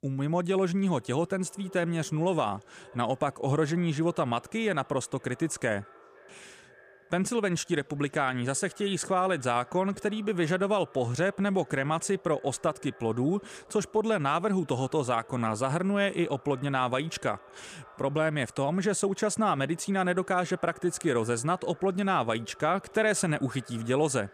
u mimoděložního těhotenství téměř nulová. Naopak ohrožení života matky je naprosto kritické. Pensylvenští republikáni zase chtějí schválit zákon, který by vyžadoval pohřeb nebo kremaci pro ostatky plodů, což podle návrhu tohoto zákona zahrnuje i oplodněná vajíčka. Problém je v tom, že současná medicína nedokáže prakticky rozeznat oplodněná vajíčka, které se neuchytí v děloze.